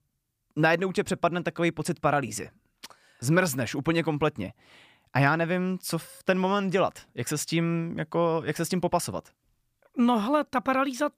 uh, najednou tě přepadne takový pocit paralýzy. Zmrzneš úplně kompletně a já nevím, co v ten moment dělat, jak se s tím, jako, jak se s tím popasovat. No hele, ta paralýza,